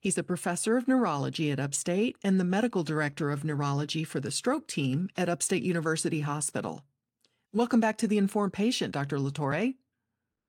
He's a professor of neurology at Upstate and the medical director of neurology for the stroke team at Upstate University Hospital. Welcome back to the Informed Patient, Dr. Latore.